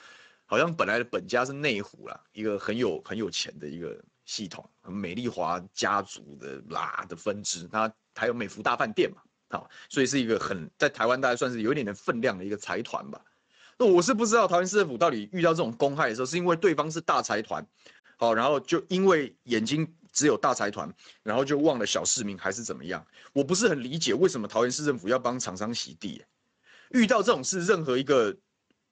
好像本来的本家是内湖啦，一个很有很有钱的一个系统，美丽华家族的啦的分支，那还有美孚大饭店嘛，好，所以是一个很在台湾大概算是有一点点分量的一个财团吧。那我是不知道台湾市政府到底遇到这种公害的时候，是因为对方是大财团，好，然后就因为眼睛。只有大财团，然后就忘了小市民还是怎么样。我不是很理解为什么桃园市政府要帮厂商洗地。遇到这种事，任何一个